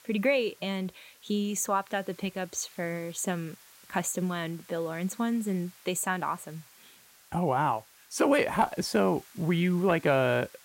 pretty great. And he swapped out the pickups for some custom wound Bill Lawrence ones, and they sound awesome. Oh wow! So wait, how, so were you like a